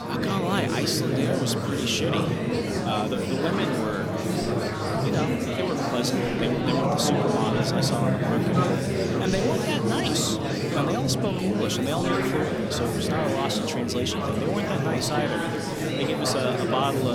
not gonna lie, Iceland Air was pretty shitty. Uh, the the women were. You know, they were pleasant. They weren't. They weren't the supermodels I saw in the marketing, and they weren't that nice. And they all spoke English, and they all knew it fluently. So it was not a lost in translation thing. They weren't that nice either. They gave us a, a bottle